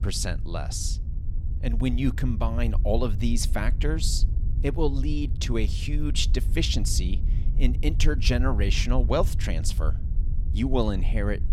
less. And when you combine all of these factors, it will lead to a huge deficiency in intergenerational wealth transfer. You will inherit